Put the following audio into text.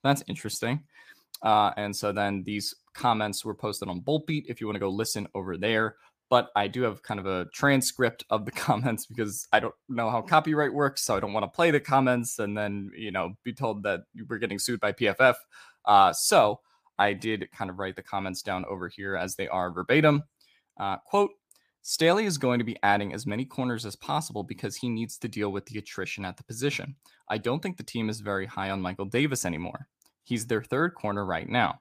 that's interesting. Uh, and so then these comments were posted on Boltbeat if you want to go listen over there. But I do have kind of a transcript of the comments because I don't know how copyright works. So I don't want to play the comments and then, you know, be told that you are getting sued by PFF. Uh, so I did kind of write the comments down over here as they are verbatim. Uh, quote, staley is going to be adding as many corners as possible because he needs to deal with the attrition at the position i don't think the team is very high on michael davis anymore he's their third corner right now